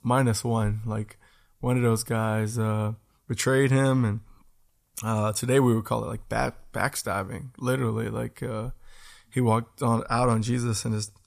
minus one, like one of those guys uh, betrayed him and uh, today we would call it like back- backstabbing, literally, like uh, he walked on, out on Jesus in